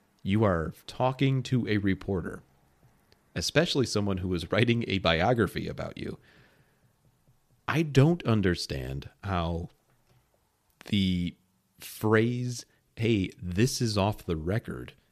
you are talking to a reporter, especially someone who is writing a biography about you. I don't understand how the phrase, Hey, this is off the record,